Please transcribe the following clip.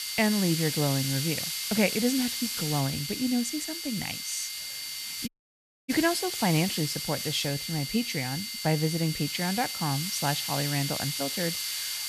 and leave your glowing review. Okay, it doesn't have to be glowing, but you know, say something nice you can also financially support this show through my patreon by visiting patreon.com slash hollyrandallunfiltered